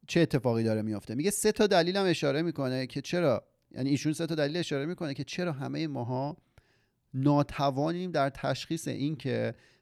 چه اتفاقی داره میفته میگه سه تا دلیل هم اشاره میکنه که چرا یعنی ایشون سه تا دلیل اشاره میکنه که چرا همه ماها ناتوانیم در تشخیص این